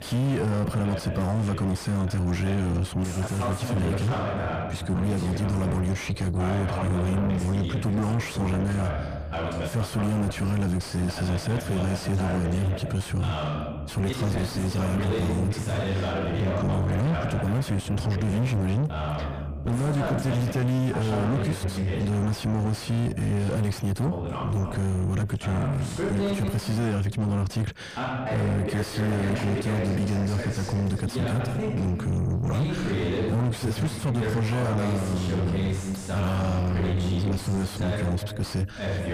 qui, après la mort de ses parents, va commencer à interroger son héritage natif américain. Puisque lui a grandi dans la banlieue de Chicago, a priori une banlieue plutôt blanche, sans jamais faire ce lien naturel avec ses, ses ancêtres, et il va essayer de revenir un petit peu sur, sur les traces de ses arrière-grands-parents, etc. Donc euh, voilà, plutôt pas mal, c'est juste une tranche de vie, j'imagine. On a du côté de l'Italie euh, Locuste, de Massimo Rossi et Alex Nieto, donc, euh, voilà, que, tu, que, que tu as précisé d'ailleurs effectivement dans l'article, euh, qui est aussi euh, le co-auteur de Big Under Catacombe de 404. Donc euh, voilà. Alors, c'est plus une histoire de projet à la à la The Last of Us en l'occurrence parce que c'est